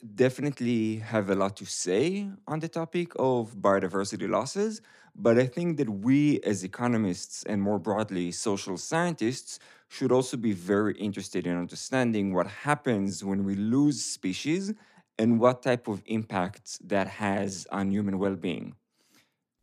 definitely have a lot to say on the topic of biodiversity losses, but I think that we as economists and more broadly social scientists, should also be very interested in understanding what happens when we lose species and what type of impact that has on human well being.